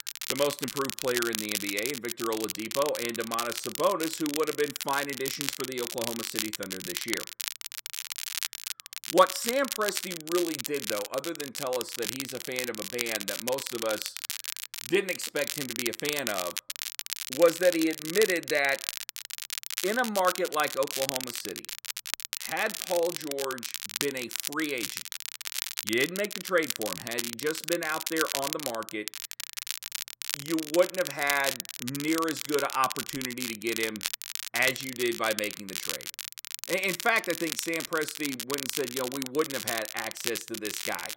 The most improved player in the NBA, and Victor Oladipo and Damana Sabonis, who would have been fine additions for the Oklahoma City Thunder this year. What Sam Presti really did, though, other than tell us that he's a fan of a band that most of us didn't expect him to be a fan of, was that he admitted that in a market like Oklahoma City, had Paul George been a free agent, you didn't make the trade for him, had he just been out there on the market. You wouldn't have had near as good an opportunity to get him as you did by making the trade. In fact, I think Sam Presti wouldn't said, you know, we wouldn't have had access to this guy.